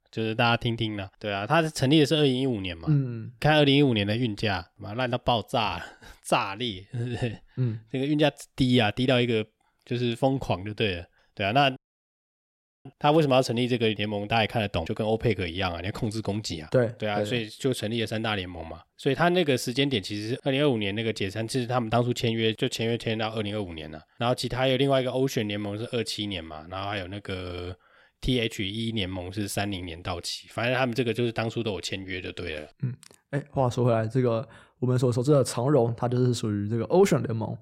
就是大家听听呢、啊，对啊，它成立的是二零一五年嘛，嗯，看二零一五年的运价嘛，烂到爆炸，炸裂，嗯，这、那个运价低啊，低到一个就是疯狂就对了，对啊，那它为什么要成立这个联盟？大家也看得懂，就跟欧佩克一样啊，你要控制供给啊，对，对啊对对对，所以就成立了三大联盟嘛，所以它那个时间点其实是二零二五年那个解散，其、就、实、是、他们当初签约就签约签到二零二五年了、啊，然后其他还有另外一个欧选联盟是二七年嘛，然后还有那个。T H 一联盟是三零年到期，反正他们这个就是当初都有签约就对了。嗯，哎、欸，话说回来，这个我们所熟知的长荣，它就是属于这个 Ocean 联盟